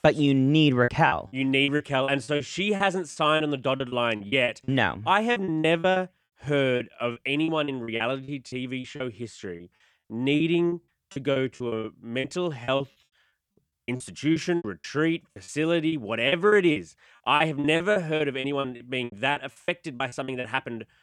but you need raquel you need raquel and so she hasn't signed on the dotted line yet no i have never heard of anyone in reality TV show history needing to go to a mental health institution, retreat, facility, whatever it is. I have never heard of anyone being that affected by something that happened,